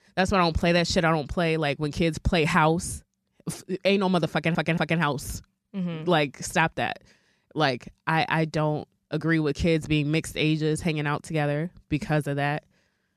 why I don't play that shit. I don't play like when kids play house. F- ain't no motherfucking house. Mm-hmm. Like stop that. Like I—I I don't agree with kids being mixed ages hanging out together because of that.